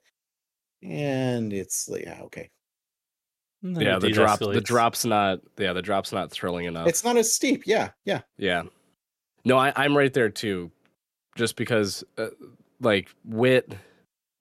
And it's, yeah, okay. Yeah the drop the drop's not yeah the drop's not thrilling enough. It's not as steep. Yeah. Yeah. Yeah. No, I I'm right there too just because uh, like wit